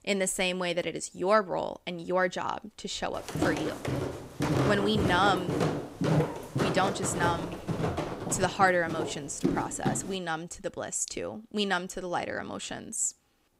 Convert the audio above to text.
in the same way that it is your role and your job to show up for you. When we numb, we don't just numb. To the harder emotions to process. We numb to the bliss too. We numb to the lighter emotions.